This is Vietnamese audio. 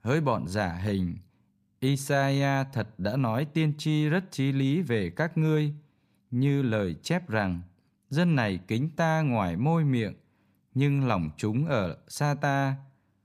hỡi bọn giả hình isaiah thật đã nói tiên tri rất chí lý về các ngươi như lời chép rằng dân này kính ta ngoài môi miệng nhưng lòng chúng ở xa ta